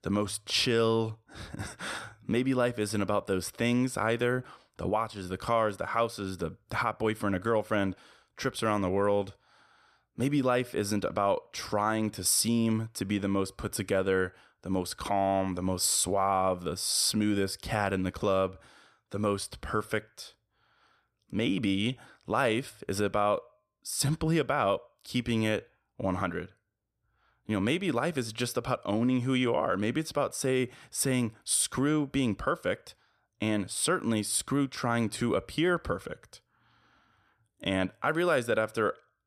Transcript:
The most chill. Maybe life isn't about those things either the watches, the cars, the houses, the hot boyfriend, a girlfriend, trips around the world. Maybe life isn't about trying to seem to be the most put together, the most calm, the most suave, the smoothest cat in the club, the most perfect. Maybe life is about simply about keeping it 100. You know, maybe life is just about owning who you are. Maybe it's about say, saying, screw being perfect, and certainly screw trying to appear perfect. And I realized that after